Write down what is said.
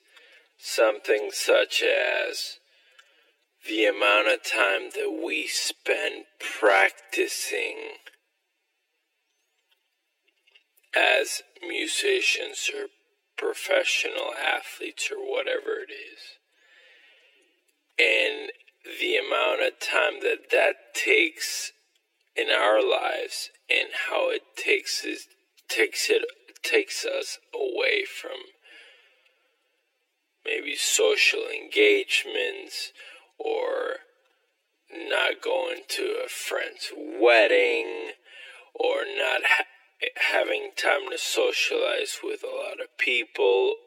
something such as the amount of time that we spend practicing as musicians or professional athletes or whatever it is and the amount of time that that takes in our lives and how it takes us, takes it takes us away from maybe social engagements or not going to a friend's wedding or not ha- having time to socialize with a lot of people